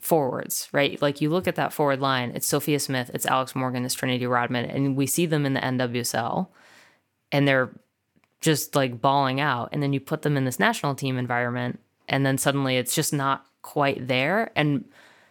forwards, right? Like you look at that forward line it's Sophia Smith, it's Alex Morgan it's Trinity Rodman and we see them in the NWSL and they're just like bawling out, and then you put them in this national team environment, and then suddenly it's just not quite there. And